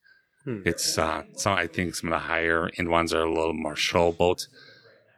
Hmm. It's, uh, so I think some of the higher end ones are a little more showboat,